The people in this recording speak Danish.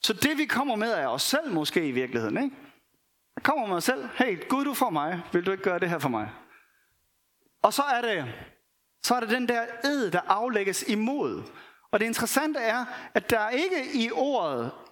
Så det vi kommer med er os selv måske i virkeligheden. Ikke? Jeg kommer med os selv. Hey Gud, du for mig. Vil du ikke gøre det her for mig? Og så er det, så er det den der ed, der aflægges imod. Og det interessante er, at der er ikke i ordet